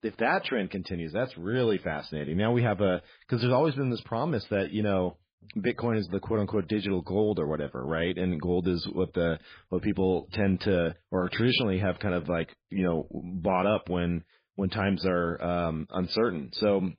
if that trend continues, that's really fascinating. Now we have a because there's always been this promise that you know. Bitcoin is the "quote unquote" digital gold or whatever, right? And gold is what the what people tend to or traditionally have kind of like you know bought up when when times are um, uncertain. So